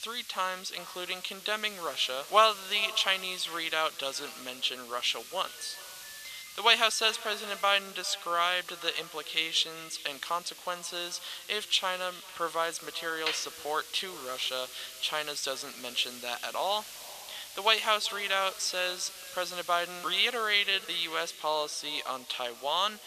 three times including condemning russia while the chinese readout doesn't mention russia once the White House says President Biden described the implications and consequences if China provides material support to Russia. China doesn't mention that at all. The White House readout says President Biden reiterated the U.S. policy on Taiwan